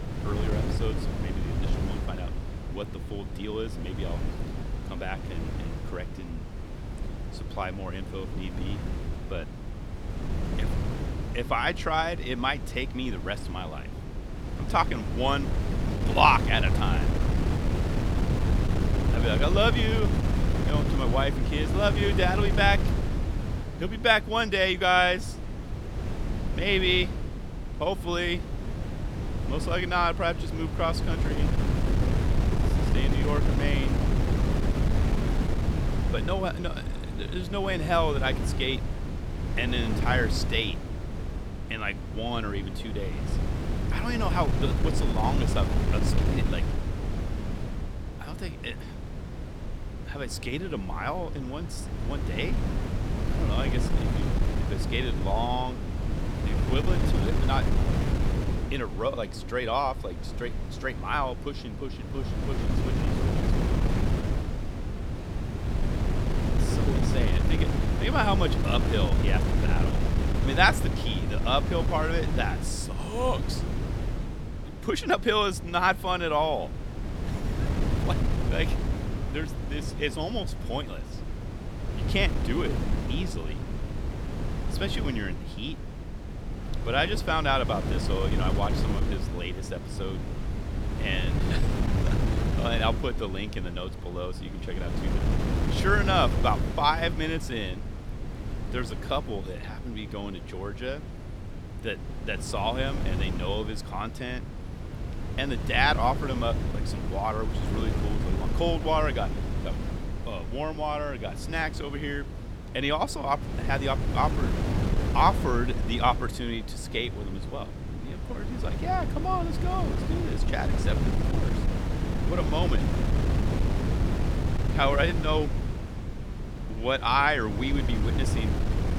earlier episodes and maybe the initial one find out what the full deal is and maybe i'll come back and, and correct and supply more info if need be but if if i tried it might take me the rest of my life i'm talking one block at a time i'd be like i love you you know to my wife and kids love you dad will be back he'll be back one day you guys maybe hopefully most likely not i'd probably have just move across the country stay in new york or maine but no, no there's no way in hell that i could skate in an entire state in like one or even two days i don't even know how the, what's the longest I've, I've skated like i don't think it have I skated a mile in one one day? I don't know. I guess if you if I skated long, equivalent to it, but not in a row, like straight off, like straight straight mile, pushing, pushing, pushing, pushing, switching, switching, switching. That's so insane. And think it think about how much uphill he has to battle. I mean, that's the key—the uphill part of it. That sucks. Pushing uphill is not fun at all. like? there's this it's almost pointless you can't do it easily especially when you're in the heat but i just found out about this so you know i watched some of his latest episode and uh, and i'll put the link in the notes below so you can check it out too but sure enough about five minutes in there's a couple that happen to be going to georgia that that saw him and they know of his content and the dad offered him up like some water, which is really cool. He's like, "You want cold water? I got got uh, warm water. I got snacks over here." And he also op- had the op- op- offered the opportunity to skate with him as well. And he, of course, he's like, "Yeah, come on, let's go, let's do this." Chad accepted, of course. What a moment! However, I didn't know what I or we would be witnessing